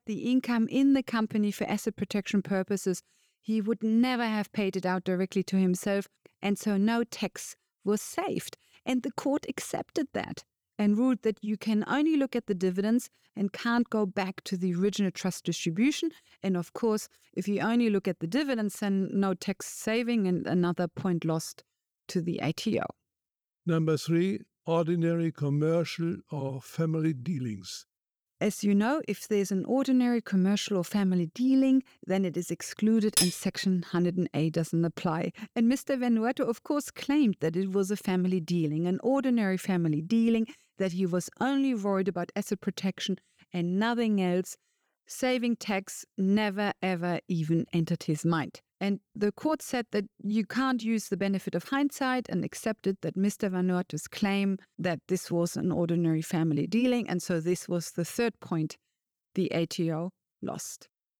the income in the company for asset protection purposes. He would never have paid it out directly to himself. And so no tax was saved. And the court accepted that and ruled that you can only look at the dividends and can't go back to the original trust distribution. And of course, if you only look at the dividends, then no tax saving and another point lost to the ATO. Number three. Ordinary commercial or family dealings. As you know, if there's an ordinary commercial or family dealing, then it is excluded and Section 108 doesn't apply. And Mr. Venuetto, of course, claimed that it was a family dealing, an ordinary family dealing, that he was only worried about asset protection and nothing else. Saving tax never ever even entered his mind and the court said that you can't use the benefit of hindsight and accepted that Mr Vanort's claim that this was an ordinary family dealing and so this was the third point the ATO lost